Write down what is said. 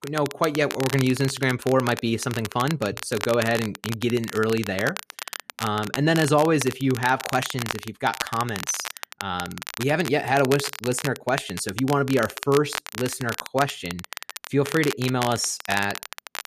know quite yet what we're going to use Instagram for. It might be something fun, but so go ahead and, and get in early there. Um, and then, as always, if you have questions, if you've got comments, um, we haven't yet had a whis- listener question. So, if you want to be our first listener question, feel free to email us at